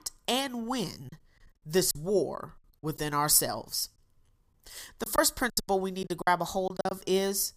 and win this war within ourselves the first principle we need to grab a hold of is